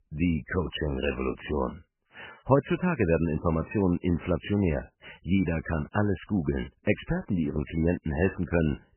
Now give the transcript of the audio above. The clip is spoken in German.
Die Coaching-Revolution. Heutzutage werden Informationen inflationär. Jeder kann alles googeln. Experten, die ihren Klienten helfen können,